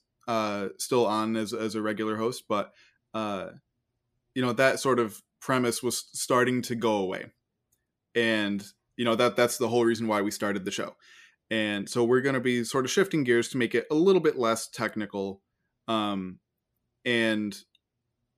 uh still on as as a regular host, but uh, you know that sort of premise was starting to go away and you know that, that's the whole reason why we started the show and so we're going to be sort of shifting gears to make it a little bit less technical um, and